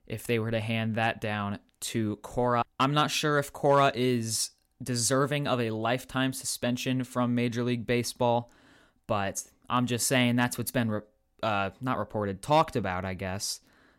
if they were to hand that down to cora i'm not sure if cora is deserving of a lifetime suspension from major league baseball but i'm just saying that's what's been re- uh, not reported talked about i guess